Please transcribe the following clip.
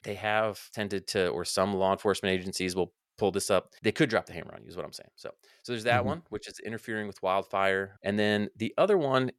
They have tended to, or some law enforcement agencies will. Pull this up. They could drop the hammer on you. Is what I'm saying. So, so there's that mm-hmm. one, which is interfering with wildfire, and then the other one